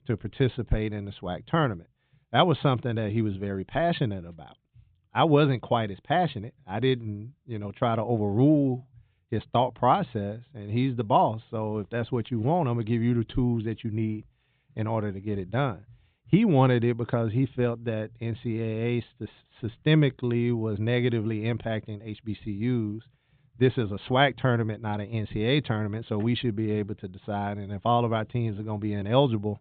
to participate in the SWAC tournament. That was something that he was very passionate about. I wasn't quite as passionate. I didn't, you know, try to overrule his thought process. And he's the boss. So if that's what you want, I'm gonna give you the tools that you need in order to get it done. He wanted it because he felt that NCAA systemically was negatively impacting HBCUs. This is a SWAC tournament, not an NCAA tournament, so we should be able to decide. And if all of our teams are going to be ineligible,